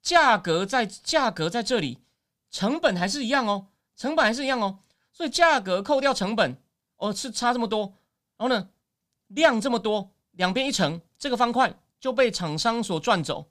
价格在价格在这里，成本还是一样哦。成本还是一样哦，所以价格扣掉成本哦是差这么多，然后呢量这么多，两边一乘，这个方块就被厂商所赚走